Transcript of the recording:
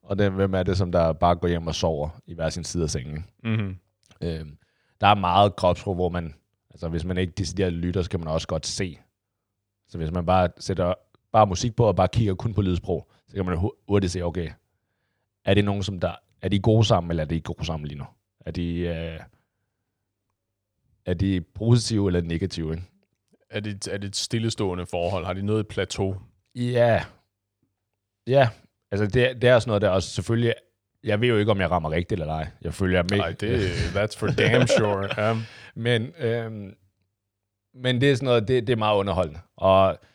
og det, hvem er det, som der bare går hjem og sover i hver sin side af sengen. Mm-hmm. Øh, der er meget kropsro, hvor man, altså hvis man ikke deciderer at lytte, så kan man også godt se. Så hvis man bare sætter bare musik på, og bare kigger kun på lydsprog, så kan man hurtigt se, okay, er det nogen, som der, er de gode sammen, eller er det ikke gode sammen lige nu? Er de, øh, er de positive eller negative, ikke? Er det er et stillestående forhold? Har de noget plateau? Ja. Yeah. Ja. Yeah. Altså, det, det er sådan noget der. også selvfølgelig, jeg ved jo ikke, om jeg rammer rigtigt eller ej. Jeg følger med. Nej, ja. that's for damn sure. um, men øhm, men det er sådan noget, det, det er meget underholdende. Og